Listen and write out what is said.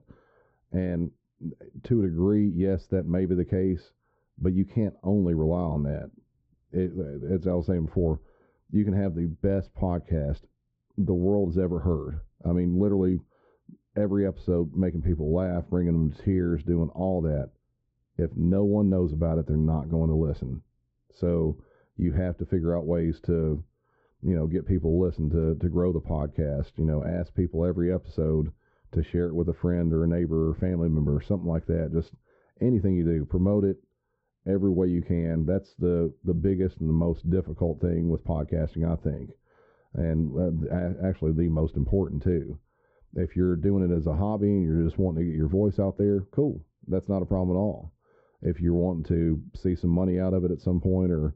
and to a degree yes that may be the case But you can't only rely on that. As I was saying before, you can have the best podcast the world has ever heard. I mean, literally every episode making people laugh, bringing them to tears, doing all that. If no one knows about it, they're not going to listen. So you have to figure out ways to, you know, get people to listen to, to grow the podcast, you know, ask people every episode to share it with a friend or a neighbor or family member or something like that. Just anything you do, promote it every way you can that's the the biggest and the most difficult thing with podcasting i think and uh, th- actually the most important too if you're doing it as a hobby and you're just wanting to get your voice out there cool that's not a problem at all if you're wanting to see some money out of it at some point or